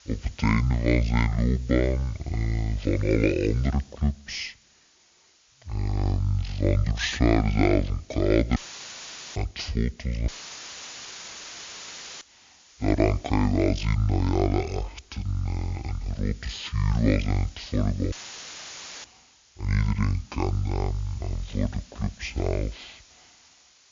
op het einde van zijn loopbaan, uh, van alle andere clubs. Um, van Vandoerslaren zelf een kader met foto's daaraan kan je wel zien dat Jelle echt een, een grote figuur was in het volleybal. En iedereen kende hem. En voor de club zelf.